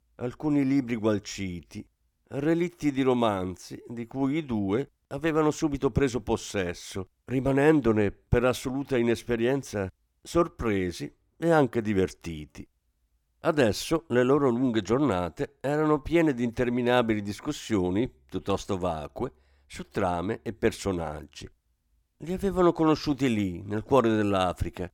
alcuni libri gualciti, relitti di romanzi di cui i due avevano subito preso possesso, rimanendone per assoluta inesperienza sorpresi e anche divertiti. Adesso le loro lunghe giornate erano piene di interminabili discussioni, piuttosto vacue, su trame e personaggi. Li avevano conosciuti lì, nel cuore dell'Africa,